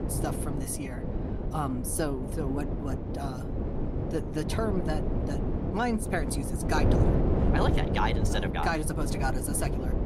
stuff from this year. Um, so so what what uh, the the term that that mine's parents use is guide daughter. I like that guide instead uh, of god. Guide as opposed to god as a secular